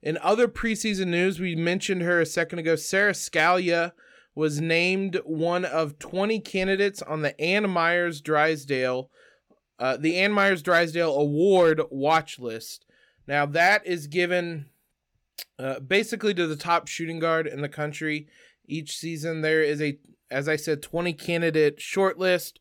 In other preseason news, we mentioned her a second ago. Sarah Scalia was named one of twenty candidates on the Ann Myers Drysdale, uh, the Ann Myers Drysdale Award watch list. Now that is given uh, basically to the top shooting guard in the country each season. There is a as I said, twenty candidate shortlist